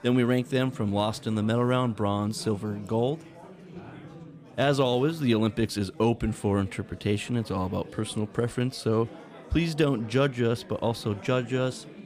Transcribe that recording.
Then we rank them from lost in the medal round, bronze, silver, gold. As always, the Olympics is open for interpretation. It's all about personal preference. So please don't judge us, but also judge us.